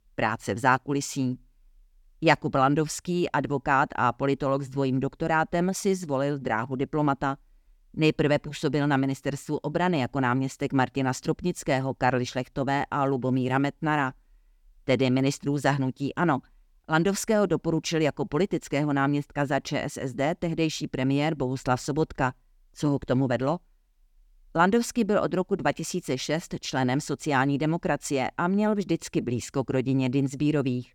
práce v zákulisí. Jakub Landovský, advokát a politolog s dvojím doktorátem, si zvolil dráhu diplomata. Nejprve působil na ministerstvu obrany jako náměstek Martina Stropnického, Karly Šlechtové a Lubomíra Metnara, tedy ministrů zahnutí Ano. Landovského doporučil jako politického náměstka za ČSSD tehdejší premiér Bohuslav Sobotka. Co ho k tomu vedlo? Landovský byl od roku 2006 členem sociální demokracie a měl vždycky blízko k rodině Dinsbírových